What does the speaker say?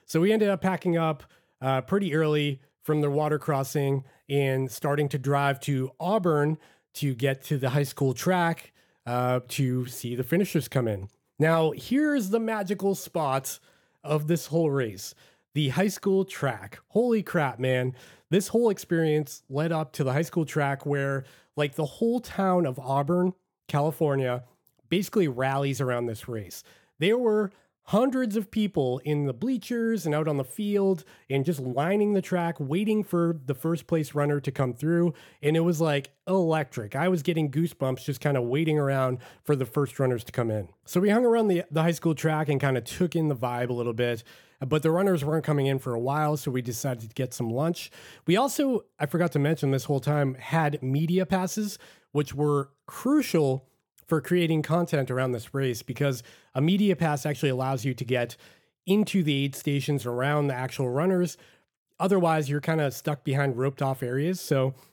So we ended up packing up uh, pretty early from the water crossing and starting to drive to auburn to get to the high school track uh, to see the finishers come in now here's the magical spot of this whole race the high school track holy crap man this whole experience led up to the high school track where like the whole town of auburn california basically rallies around this race there were Hundreds of people in the bleachers and out on the field and just lining the track, waiting for the first place runner to come through. And it was like electric. I was getting goosebumps just kind of waiting around for the first runners to come in. So we hung around the, the high school track and kind of took in the vibe a little bit, but the runners weren't coming in for a while. So we decided to get some lunch. We also, I forgot to mention this whole time, had media passes, which were crucial. For creating content around this race, because a media pass actually allows you to get into the aid stations around the actual runners. Otherwise, you're kind of stuck behind roped off areas. So